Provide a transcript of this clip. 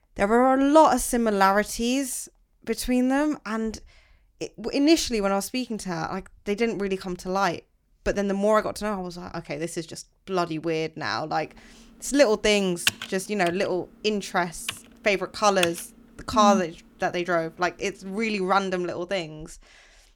there were a lot of similarities between them. And it, initially, when I was speaking to her, like, they didn't really come to light. But then the more I got to know, her, I was like, okay, this is just bloody weird now. Like, it's little things, just, you know, little interests, favorite colors, the mm. car that, that they drove. Like, it's really random little things.